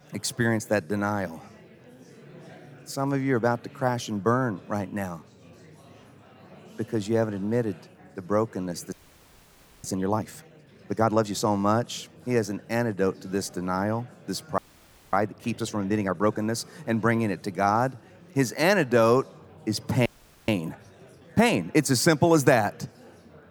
experience that denial. Some of you are about to crash and burn right now because you haven't admitted the brokenness that's in your life. But God loves you so much, He has an antidote to this denial, this pride that keeps us from admitting our brokenness and bringing it to God. His antidote is pain. Pain, it's as simple as that.